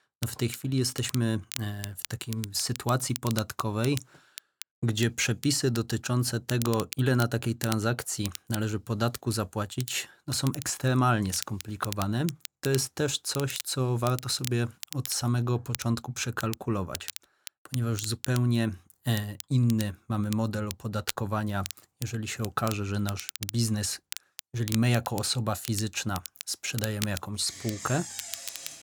No w tej chwili jesteśmy w takiej sytuacji podatkowej, gdzie przepisy dotyczące tego, ile na takiej transakcji należy podatku zapłacić, no są ekstremalnie skomplikowane. To jest też coś, co warto sobie od samego początku przekalkulować, ponieważ zupełnie inny mamy model opodatkowania, jeżeli się okaże, że nasz biznes, jeżeli my jako osoba fizyczna sprzedajemy jakąś spółkę,